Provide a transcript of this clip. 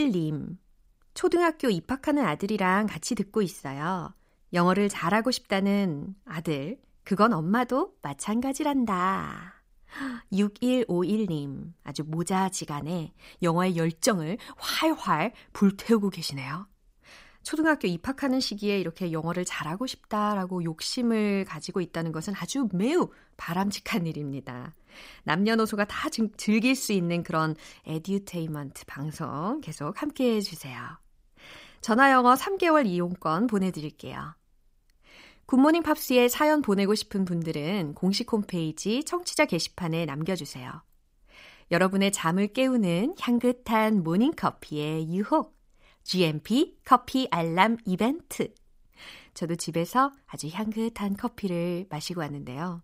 6151님 초등학교 입학하는 아들이랑 같이 듣고 있어요. 영어를 잘하고 싶다는 아들 그건 엄마도 마찬가지란다. 6151님 아주 모자지간에 영어의 열정을 활활 불태우고 계시네요. 초등학교 입학하는 시기에 이렇게 영어를 잘하고 싶다라고 욕심을 가지고 있다는 것은 아주 매우 바람직한 일입니다. 남녀노소가 다 즐길 수 있는 그런 에듀테인먼트 방송 계속 함께해 주세요. 전화 영어 3개월 이용권 보내드릴게요. 굿모닝 팝스의 사연 보내고 싶은 분들은 공식 홈페이지 청취자 게시판에 남겨주세요. 여러분의 잠을 깨우는 향긋한 모닝커피의 유혹! GMP 커피 알람 이벤트. 저도 집에서 아주 향긋한 커피를 마시고 왔는데요.